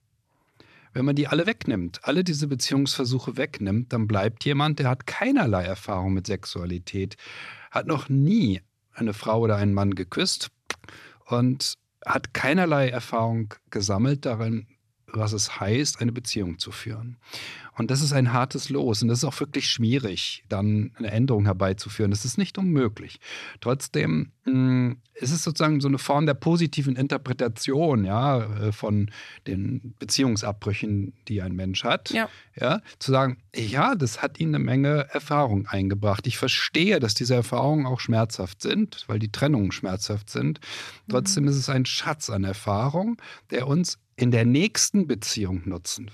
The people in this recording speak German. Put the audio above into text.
Wenn man die alle wegnimmt, alle diese Beziehungsversuche wegnimmt, dann bleibt jemand, der hat keinerlei Erfahrung mit Sexualität, hat noch nie eine Frau oder einen Mann geküsst und hat keinerlei Erfahrung gesammelt darin, was es heißt, eine Beziehung zu führen. Und das ist ein hartes Los und das ist auch wirklich schwierig, dann eine Änderung herbeizuführen. Das ist nicht unmöglich. Trotzdem es ist es sozusagen so eine Form der positiven Interpretation ja, von den Beziehungsabbrüchen, die ein Mensch hat. Ja. Ja, zu sagen, ja, das hat ihnen eine Menge Erfahrung eingebracht. Ich verstehe, dass diese Erfahrungen auch schmerzhaft sind, weil die Trennungen schmerzhaft sind. Trotzdem mhm. ist es ein Schatz an Erfahrung, der uns in der nächsten Beziehung nutzen